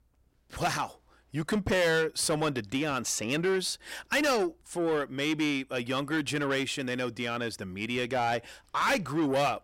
wow. You compare someone to Deion Sanders. I know for maybe a younger generation, they know Deion is the media guy. I grew up